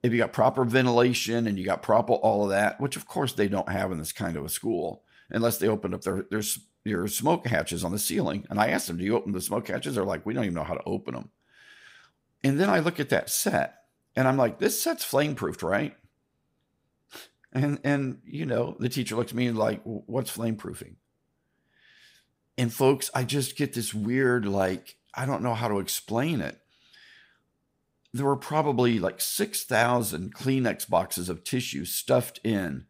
if you got proper ventilation and you got proper all of that which of course they don't have in this kind of a school unless they open up their their your smoke hatches on the ceiling. And I asked them, Do you open the smoke hatches? They're like, We don't even know how to open them. And then I look at that set and I'm like, This set's flame proofed, right? And, and you know, the teacher looked at me like, well, What's flame proofing? And folks, I just get this weird, like, I don't know how to explain it. There were probably like 6,000 Kleenex boxes of tissue stuffed in.